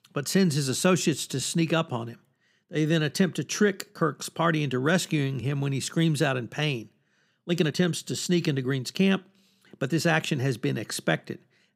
but sends his associates to sneak up on him they then attempt to trick kirk's party into rescuing him when he screams out in pain lincoln attempts to sneak into green's camp but this action has been expected